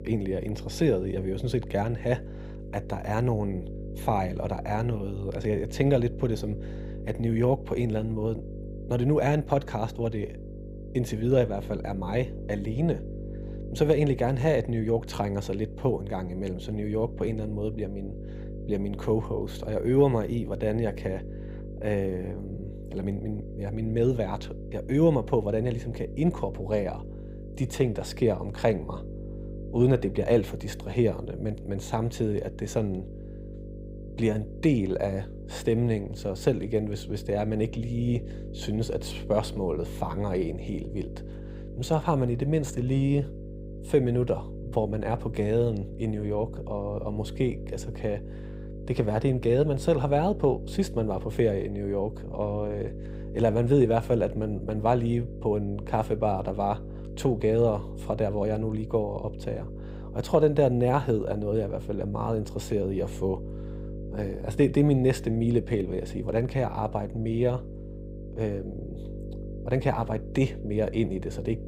egentlig er interesseret i. Jeg vil jo sådan set gerne have, at der er nogle fejl, og der er noget. Altså, jeg, jeg tænker lidt på det som, at New York på en eller anden måde, når det nu er en podcast, hvor det indtil videre i hvert fald er mig alene, så vil jeg egentlig gerne have, at New York trænger sig lidt på en gang imellem, så New York på en eller anden måde bliver min, bliver min co-host, og jeg øver mig i, hvordan jeg kan, øh, eller min, min, ja, min medvært, jeg øver mig på, hvordan jeg ligesom kan inkorporere. De ting, der sker omkring mig. Uden at det bliver alt for distraherende, men, men samtidig, at det sådan bliver en del af stemningen, så selv igen hvis, hvis det er, at man ikke lige synes, at spørgsmålet fanger en helt vildt. Så har man i det mindste lige fem minutter, hvor man er på gaden i New York. Og, og måske så altså kan. Det kan være at det er en gade, man selv har været på sidst man var på ferie i New York. Og, eller man ved i hvert fald, at man, man var lige på en kaffebar, der var to gader fra der, hvor jeg nu lige går og optager. Og jeg tror, at den der nærhed er noget, jeg i hvert fald er meget interesseret i at få. Øh, altså, det, det er min næste milepæl, vil jeg sige. Hvordan kan jeg arbejde mere. Øh, hvordan kan jeg arbejde det mere ind i det, så det ikke